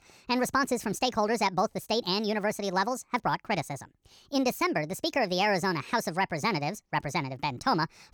and responses from stakeholders at both the state and university levels have brought criticism. In December, the Speaker of the Arizona House of Representatives, Representative Ben Toma,